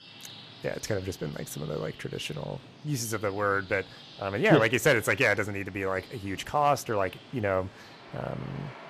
yeah it's kind of just been like some of the like traditional uses of the word but um and yeah like you said it's like yeah it doesn't need to be like a huge cost or like you know um